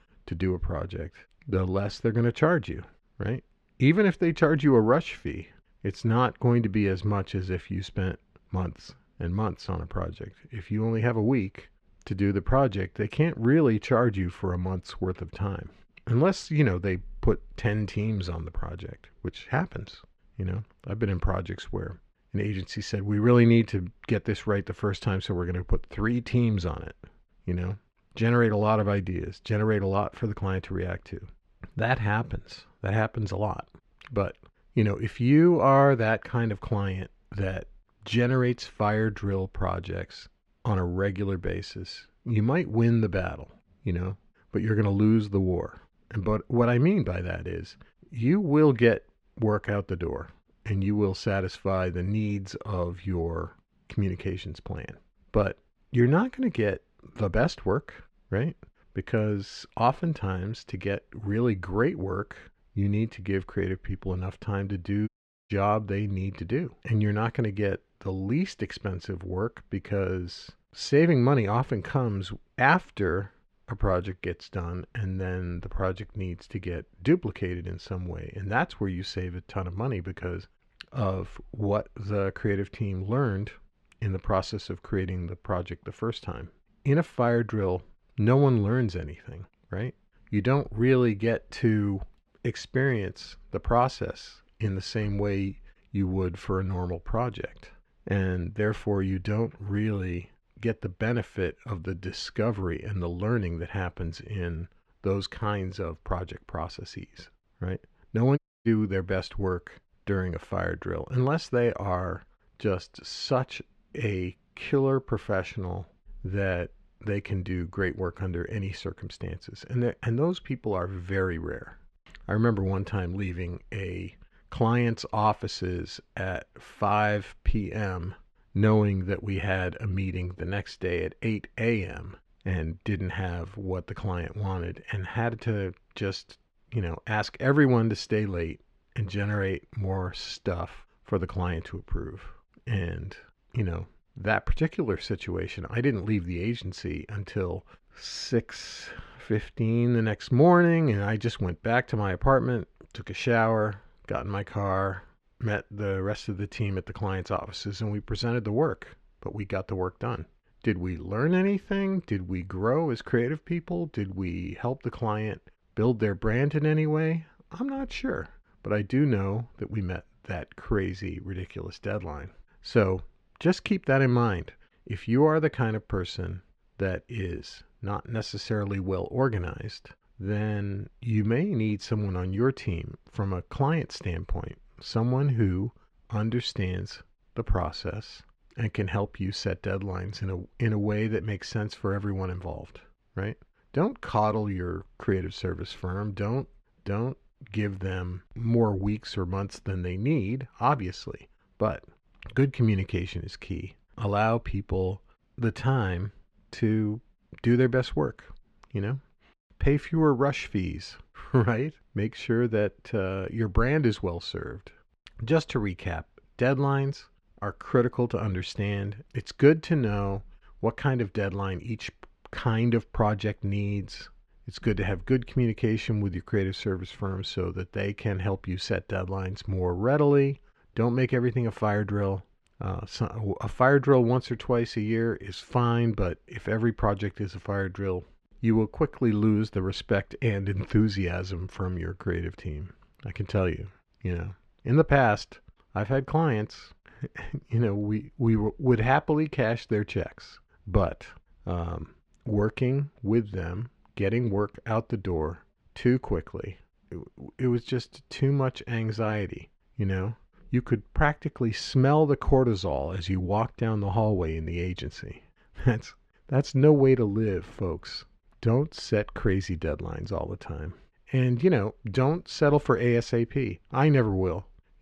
to do a project, the less they're going to charge you, right? Even if they charge you a rush fee, it's not going to be as much as if you spent months and months on a project. If you only have a week to do the project, they can't really charge you for a month's worth of time. Unless, you know, they put 10 teams on the project, which happens. You know, I've been in projects where. An agency said, We really need to get this right the first time, so we're going to put three teams on it. You know, generate a lot of ideas, generate a lot for the client to react to. That happens. That happens a lot. But, you know, if you are that kind of client that generates fire drill projects on a regular basis, you might win the battle, you know, but you're going to lose the war. And, but what I mean by that is you will get work out the door. And you will satisfy the needs of your communications plan. But you're not gonna get the best work, right? Because oftentimes, to get really great work, you need to give creative people enough time to do job they need to do. And you're not gonna get the least expensive work because saving money often comes after a project gets done and then the project needs to get duplicated in some way. And that's where you save a ton of money because. Of what the creative team learned in the process of creating the project the first time. In a fire drill, no one learns anything, right? You don't really get to experience the process in the same way you would for a normal project. And therefore, you don't really get the benefit of the discovery and the learning that happens in those kinds of project processes, right? No one do their best work during a fire drill unless they are just such a killer professional that they can do great work under any circumstances and and those people are very rare i remember one time leaving a client's offices at 5 p m knowing that we had a meeting the next day at 8 a m and didn't have what the client wanted and had to just you know ask everyone to stay late and generate more stuff for the client to approve. And, you know, that particular situation, I didn't leave the agency until 6:15 the next morning, and I just went back to my apartment, took a shower, got in my car, met the rest of the team at the client's offices, and we presented the work, but we got the work done. Did we learn anything? Did we grow as creative people? Did we help the client build their brand in any way? I'm not sure but i do know that we met that crazy ridiculous deadline so just keep that in mind if you are the kind of person that is not necessarily well organized then you may need someone on your team from a client standpoint someone who understands the process and can help you set deadlines in a in a way that makes sense for everyone involved right don't coddle your creative service firm don't don't Give them more weeks or months than they need, obviously, but good communication is key. Allow people the time to do their best work, you know? Pay fewer rush fees, right? Make sure that uh, your brand is well served. Just to recap, deadlines are critical to understand. It's good to know what kind of deadline each kind of project needs it's good to have good communication with your creative service firm so that they can help you set deadlines more readily. don't make everything a fire drill. Uh, so a fire drill once or twice a year is fine, but if every project is a fire drill, you will quickly lose the respect and enthusiasm from your creative team. i can tell you, you know, in the past, i've had clients, you know, we, we w- would happily cash their checks, but um, working with them, getting work out the door too quickly it, it was just too much anxiety you know you could practically smell the cortisol as you walked down the hallway in the agency that's that's no way to live folks don't set crazy deadlines all the time and you know don't settle for asap i never will